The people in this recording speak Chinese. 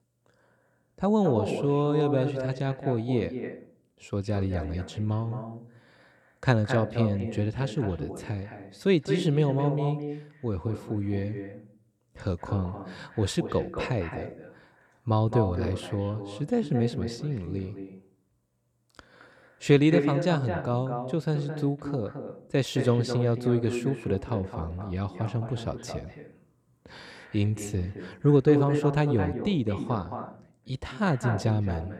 ，他问我说：“要不要去他家过夜？”说家里养了一只猫，看了照片觉得它是我的菜，所以即使没有猫咪，我也会赴约。何况我是狗派的，猫对我来说实在是没什么吸引力。雪梨的房价很高，就算是租客在市中心要租一个舒服的套房，也要花上不少钱。因此，如果对方说他有地的话，一踏进家门